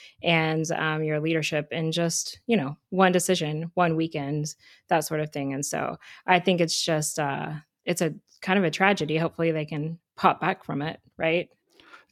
and um, your leadership and just, you know, one decision, one weekend, that sort of thing. And so I think it's just uh it's a kind of a tragedy. Hopefully they can pop back from it. Right.